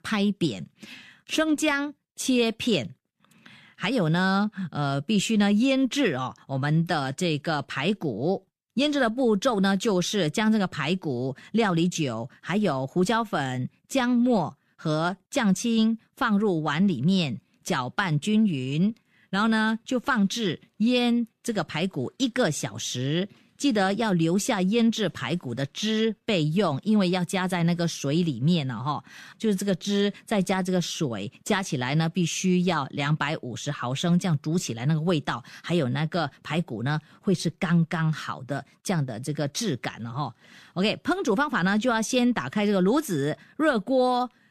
拍扁，生姜切片，还有呢，呃，必须呢腌制哦，我们的这个排骨。腌制的步骤呢，就是将这个排骨、料理酒、还有胡椒粉、姜末和酱青放入碗里面搅拌均匀，然后呢就放置腌这个排骨一个小时。记得要留下腌制排骨的汁备用，因为要加在那个水里面了、哦、哈。就是这个汁再加这个水，加起来呢必须要两百五十毫升，这样煮起来那个味道，还有那个排骨呢会是刚刚好的这样的这个质感了、哦、哈。OK，烹煮方法呢就要先打开这个炉子，热锅。